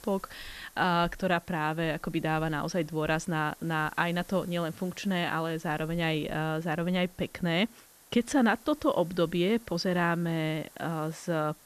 ktorá práve akoby dáva naozaj dôraz na, na aj na to nielen funkčné, ale zároveň aj, zároveň aj pekné. Keď sa na toto obdobie pozeráme z